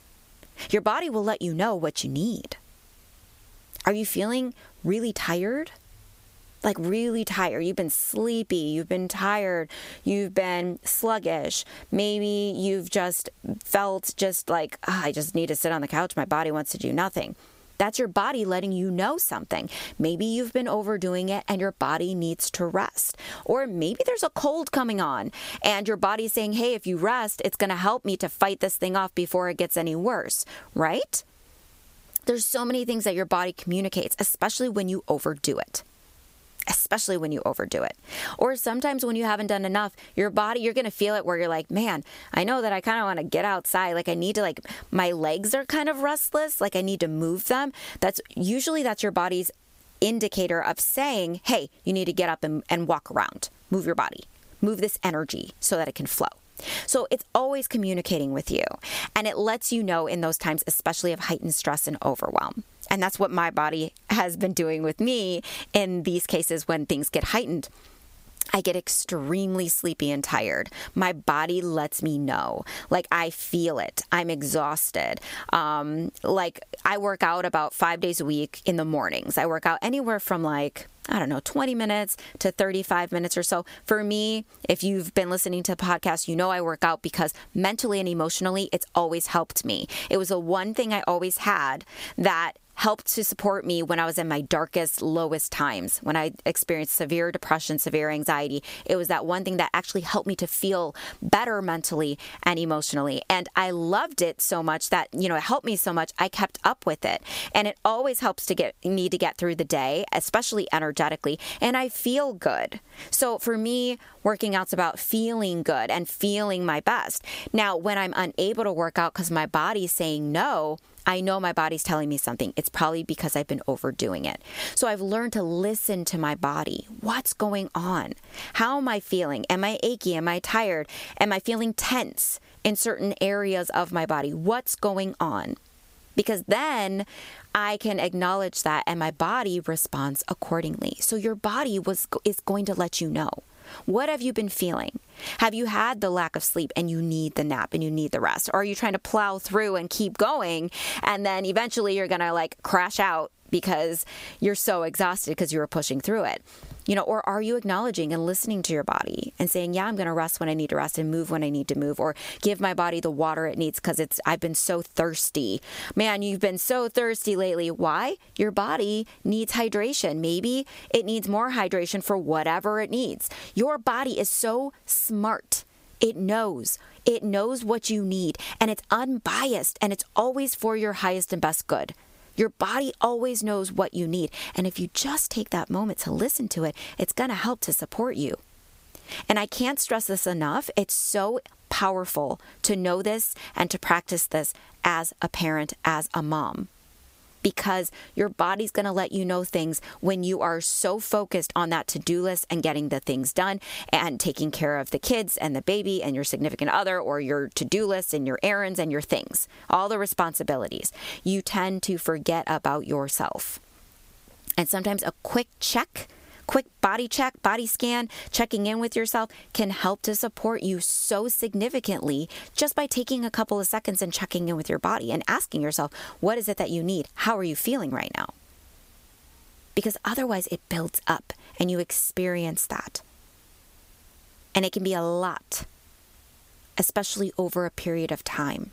your body will let you know what you need. Are you feeling really tired? Like, really tired. You've been sleepy, you've been tired. You've been sluggish. Maybe you've just felt just like, I just need to sit on the couch. My body wants to do nothing. That's your body letting you know something. Maybe you've been overdoing it and your body needs to rest. Or maybe there's a cold coming on and your body's saying, Hey, if you rest, it's going to help me to fight this thing off before it gets any worse, right? There's so many things that your body communicates, especially when you overdo it, especially when you overdo it or sometimes when you haven't done enough your body you're gonna feel it where you're like man i know that i kind of want to get outside like i need to like my legs are kind of restless like i need to move them that's usually that's your body's indicator of saying hey you need to get up and, and walk around move your body move this energy so that it can flow so it's always communicating with you and it lets you know in those times especially of heightened stress and overwhelm and that's what my body has been doing with me in these cases when things get heightened I get extremely sleepy and tired. My body lets me know. Like, I feel it. I'm exhausted. Um, Like, I work out about five days a week in the mornings. I work out anywhere from, like, I don't know, 20 minutes to 35 minutes or so. For me, if you've been listening to the podcast, you know I work out because mentally and emotionally, it's always helped me. It was the one thing I always had that. Helped to support me when I was in my darkest, lowest times, when I experienced severe depression, severe anxiety. It was that one thing that actually helped me to feel better mentally and emotionally. And I loved it so much that, you know, it helped me so much, I kept up with it. And it always helps to get me to get through the day, especially energetically. And I feel good. So for me, working out's about feeling good and feeling my best. Now, when I'm unable to work out because my body's saying no, I know my body's telling me something. It's probably because I've been overdoing it. So I've learned to listen to my body. What's going on? How am I feeling? Am I achy? Am I tired? Am I feeling tense in certain areas of my body? What's going on? Because then I can acknowledge that and my body responds accordingly. So your body was is going to let you know. What have you been feeling? Have you had the lack of sleep and you need the nap and you need the rest? Or are you trying to plow through and keep going and then eventually you're going to like crash out because you're so exhausted because you were pushing through it? you know or are you acknowledging and listening to your body and saying yeah i'm going to rest when i need to rest and move when i need to move or give my body the water it needs cuz it's i've been so thirsty man you've been so thirsty lately why your body needs hydration maybe it needs more hydration for whatever it needs your body is so smart it knows it knows what you need and it's unbiased and it's always for your highest and best good your body always knows what you need. And if you just take that moment to listen to it, it's going to help to support you. And I can't stress this enough. It's so powerful to know this and to practice this as a parent, as a mom. Because your body's gonna let you know things when you are so focused on that to do list and getting the things done and taking care of the kids and the baby and your significant other or your to do list and your errands and your things, all the responsibilities. You tend to forget about yourself. And sometimes a quick check. Quick body check, body scan, checking in with yourself can help to support you so significantly just by taking a couple of seconds and checking in with your body and asking yourself, what is it that you need? How are you feeling right now? Because otherwise it builds up and you experience that. And it can be a lot, especially over a period of time.